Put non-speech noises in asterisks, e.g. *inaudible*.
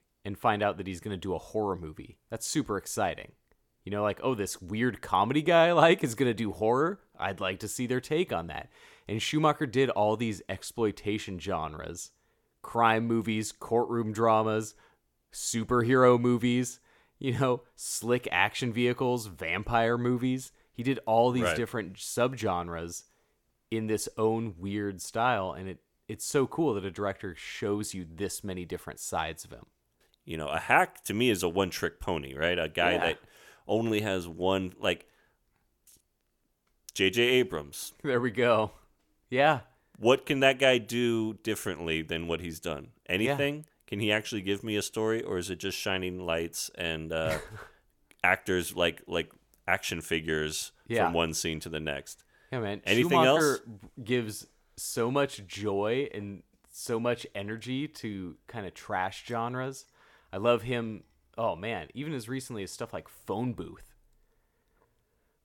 and find out that he's going to do a horror movie, that's super exciting. You know, like, oh, this weird comedy guy I like is going to do horror. I'd like to see their take on that. And Schumacher did all these exploitation genres crime movies, courtroom dramas, superhero movies you know slick action vehicles vampire movies he did all these right. different subgenres in this own weird style and it, it's so cool that a director shows you this many different sides of him you know a hack to me is a one trick pony right a guy yeah. that only has one like jj abrams there we go yeah what can that guy do differently than what he's done anything yeah can he actually give me a story or is it just shining lights and uh *laughs* actors like like action figures yeah. from one scene to the next yeah, man. anything Schumacher else gives so much joy and so much energy to kind of trash genres i love him oh man even as recently as stuff like phone booth